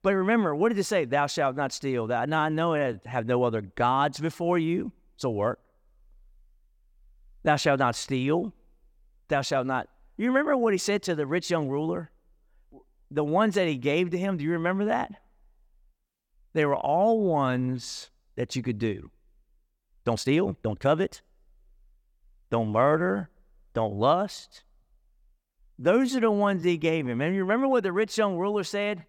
But remember, what did it say? Thou shalt not steal. Now, I know it have no other gods before you. It's a work. Thou shalt not steal. Thou shalt not. You remember what he said to the rich young ruler? The ones that he gave to him, do you remember that? They were all ones that you could do. Don't steal, don't covet, don't murder, don't lust. Those are the ones he gave him. And you remember what the rich young ruler said?